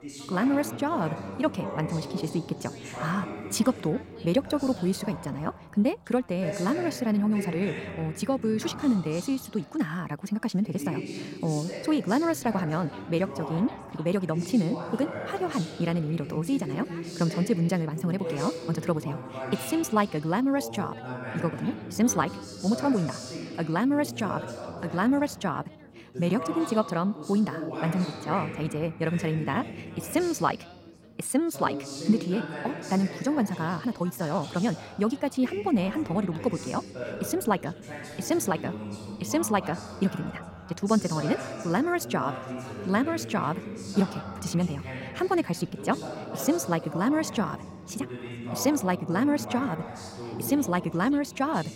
glamorous job. 이렇게 완성을 시키실 수 있겠죠. 아, 직업도 매력적으로 보일 수가 있잖아요. 근데 그럴 때 glamorous라는 형용사를 어, 직업을 수식하는데 쓰일 수도 있구나라고 생각하시면 되겠어요. 어, 소위 glamorous라고 하면 매력적인, 그리고 매력이 넘치는 혹은 화려한이라는 의미로도 쓰이잖아요. 그럼 전체 문장을 완성을 해 볼게요. 먼저 들어 보세요. It seems like a glamorous job. 이거거든요. It seems like 뭐 뭐처럼 보인다. A glamorous job. A glamorous job. 매력적인 직업처럼 보인다. 완성이 됐죠. 자, 이제 여러분 차례입니다. It seems like It seems like 근데 뒤에 어 라는 부정관사가 하나 더 있어요. 그러면 여기까지 한 번에 한 덩어리로 묶어 볼게요. It seems like a It seems like a It seems like a 이렇게 됩니다. 이제 두 번째 덩어리는 glamorous job glamorous job 이렇게 붙이시면 돼요. 한 번에 갈수 있겠죠? It seems like a glamorous job 시작. It seems like a glamorous job It seems like a glamorous job.